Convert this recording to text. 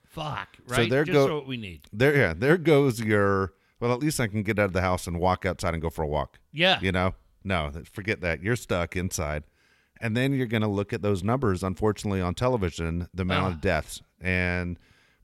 fuck right so there goes so what we need there yeah there goes your well at least i can get out of the house and walk outside and go for a walk yeah you know no forget that you're stuck inside and then you're going to look at those numbers unfortunately on television the amount ah. of deaths and